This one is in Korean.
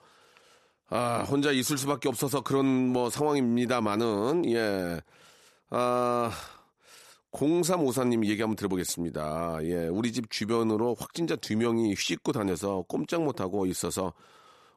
아, 혼자 있을 수밖에 없어서 그런 뭐 상황입니다만은 예. 아. 0354님 얘기 한번 들어보겠습니다. 예, 우리 집 주변으로 확진자 두 명이 씻고 다녀서 꼼짝 못하고 있어서